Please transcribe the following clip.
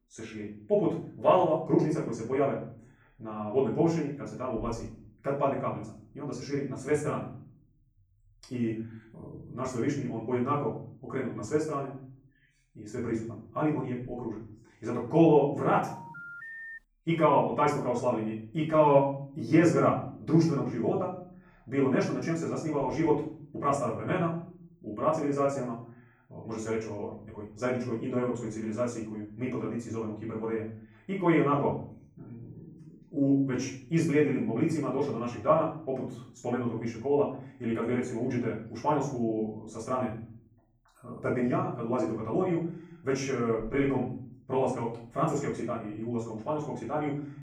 se širi. Poput Valova kružnica koje se pojave na vodnoj površini kad se tamo ubaci, kad padne kaplica i onda se širi na sve strane. I e, naš sve on pojednako okrenut na sve strane i sve prisutan, ali on je okružen. I zato kolo vrat i kao otajstvo, kao slavljenje, i kao jezgra društvenog života, bilo nešto na čem se zasnivao život u prastara vremena, u pracivilizacijama, o, može se reći o nekoj zajedničkoj indoevropskoj civilizaciji koju mi po tradiciji zovemo Hiperboreja i koji je onako u već izbljedilim oblicima došao do naših dana, poput spomenutog više kola, ili kad vi recimo uđete u Španjolsku sa strane Perpinjana, kad ulazite u Kataloniju, već prilikom prolaska Francuske Oksitanije i ulaskom u Španjolsku Oksitaniju,